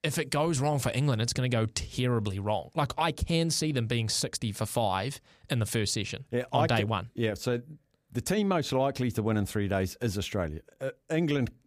If it goes wrong for England, it's gonna go terribly wrong. Like I can see them being sixty for five in the first session yeah, on I day can, one. Yeah, so the team most likely to win in three days is Australia. Uh, England,